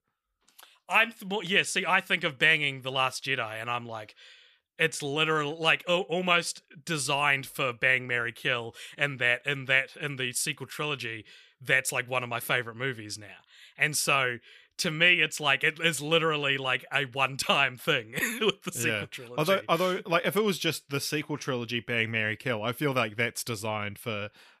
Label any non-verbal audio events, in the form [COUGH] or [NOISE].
i'm more th- yeah see i think of banging the last jedi and i'm like it's literally, like o- almost designed for bang mary kill and that in that in the sequel trilogy that's like one of my favorite movies now and so to me it's like it's literally like a one-time thing [LAUGHS] with the sequel yeah. trilogy although, although like if it was just the sequel trilogy bang mary kill i feel like that's designed for